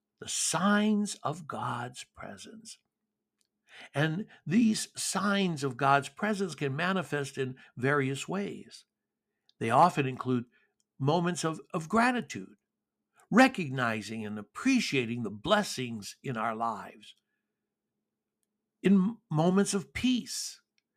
the signs of god's presence and these signs of god's presence can manifest in various ways they often include moments of, of gratitude recognizing and appreciating the blessings in our lives in moments of peace